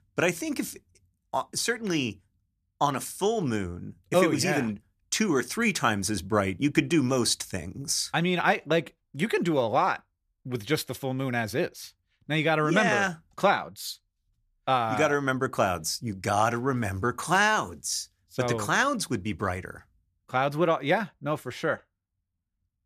but i think if uh, certainly on a full moon if oh, it was yeah. even 2 or 3 times as bright you could do most things i mean i like you can do a lot with just the full moon as is now you got yeah. uh, to remember clouds you got to remember clouds you got to remember clouds so, but the clouds would be brighter. Clouds would, all, yeah, no, for sure.